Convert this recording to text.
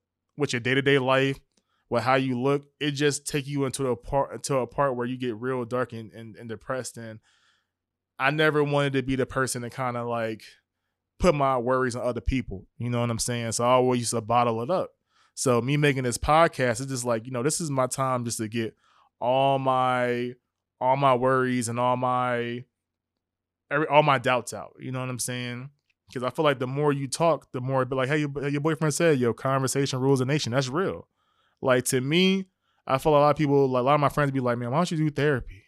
with your day to day life, with how you look, it just takes you into a, part, into a part where you get real dark and, and, and depressed. And I never wanted to be the person to kind of like, put my worries on other people. You know what I'm saying? So I always used to bottle it up. So me making this podcast, it's just like, you know, this is my time just to get all my, all my worries and all my, every, all my doubts out. You know what I'm saying? Because I feel like the more you talk, the more it be like, hey, your, your boyfriend said, your conversation rules the nation. That's real. Like to me, I feel a lot of people, like, a lot of my friends be like, man, why don't you do therapy?